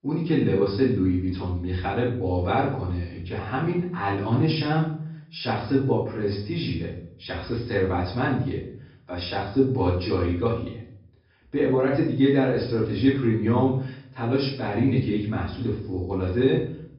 اونی که لباس لوی ویتون میخره باور کنه که همین الانشم شخص با پرستیجیه، شخص ثروتمندیه و شخص با جایگاهیه. به عبارت دیگه در استراتژی پریمیوم تلاش بر اینه که یک محصول فوقالعاده